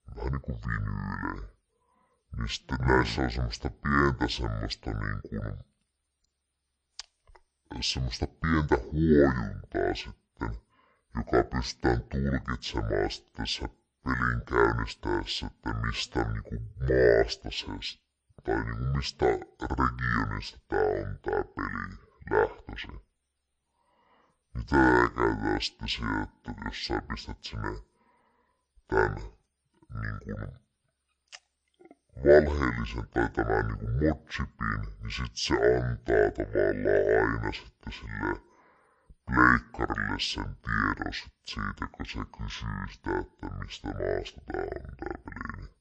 vähän niin kuin vinyylei, niin sitten mm. näissä on semmoista pientä semmoista niin kuin, semmoista pientä huojuntaa sitten, joka pystytään tulkitsemaan sitten tässä pelin käynnistäessä, että mistä niin maasta se, tai niin mistä regionista tämä on tämä peli lähtösi. Niin tätä käytetään sitten siihen, että jos sä pistät sinne tämän niin valheellisen tai tämän niin niin sitten se antaa tavallaan aina sitten sille pleikkarille sen tiedon sit siitä, kun se kysyy sitä, että mistä maasta tämä on tämä peli. Niin